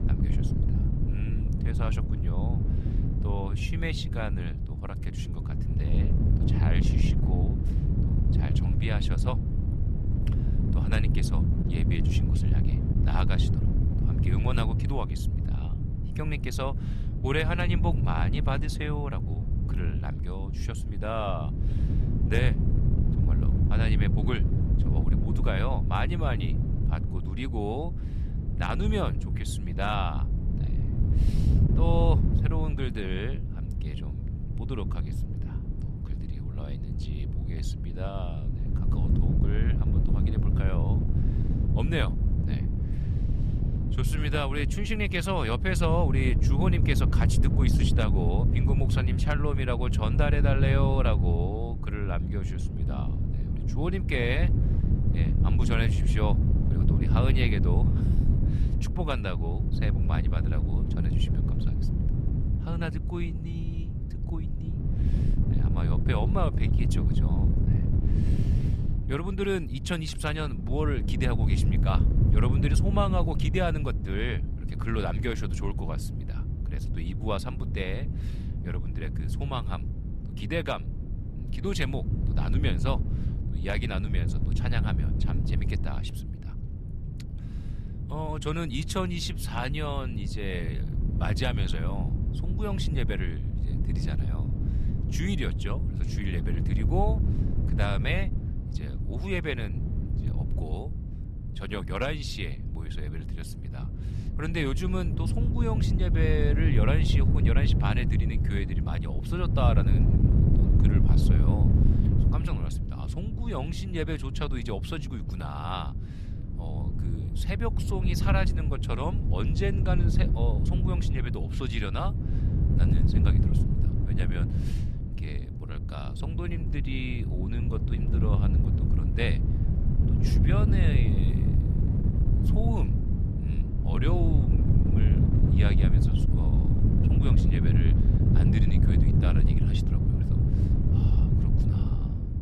남겨주셨습니다. 음, 퇴사하셨군요. 또, 쉼의 시간을 또 허락해 주신 것 같은데, 또잘 쉬시고, 또잘 정비하셔서, 또 하나님께서 예비해 주신 곳을 향해 나아가시도록 또 함께 응원하고 기도하겠습니다. 희경님께서 올해 하나님 복 많이 받으세요. 라고 글을 남겨주셨습니다. 네, 정말로 하나님의 복을 저와 우리 모두가요 많이 많이 받고 누리고 나누면 좋겠습니다 네또 새로운 글들 함께 좀 보도록 하겠습니다 또 글들이 올라와 있는지 보겠습니다 네 카카오톡을 한번 또 확인해 볼까요 없네요 네 좋습니다. 우리 춘식님께서 옆에서 우리 주호님께서 같이 듣고 있으시다고 빙곤 목사님 샬롬이라고 전달해달래요 라고 글을 남겨주셨습니다. 네, 우리 주호님께 네, 안부 전해주십시오. 그리고 또 우리 하은이에게도 축복한다고 새해 복 많이 받으라고 전해주시면 감사하겠습니다. 하은아 듣고 있니? 듣고 있니? 네, 아마 옆에 엄마 옆에 있겠죠. 그렇죠? 네. 여러분들은 2024년 무엇을 기대하고 계십니까? 여러분들이 소망하고 기대하는 것들 이렇게 글로 남겨 주셔도 좋을 것 같습니다. 그래서 또 2부와 3부 때 여러분들의 그 소망함, 또 기대감, 기도 제목 또 나누면서 또 이야기 나누면서 또 찬양하면 참 재밌겠다 싶습니다. 어, 저는 2024년 이제 맞이하면서요. 송구영신 예배를 이제 드리잖아요. 주일이었죠. 그래서 주일 예배를 드리고 그다음에 이제 오후 예배는 이제 없고 저녁 11시에 모여서 예배를 드렸습니다. 그런데 요즘은 또 송구영신 예배를 11시 혹은 11시 반에 드리는 교회들이 많이 없어졌다라는 어떤 글을 봤어요. 깜짝 놀랐습니다. 아, 송구영신 예배조차도 이제 없어지고 있구나. 어, 그 새벽송이 사라지는 것처럼 언젠가는 새, 어 송구영신 예배도 없어지려나 라는 생각이 들었습니다. 왜냐면 하 이게 뭐랄까? 성도님들이 오는 것도 힘들어하는 것도 그런데 또 주변의 소음, 음, 어려움을 이야기하면서 어, 송구영신 예배를 안 드리는 교회도 있다라는 얘기를 하시더라고요. 그래서 아 그렇구나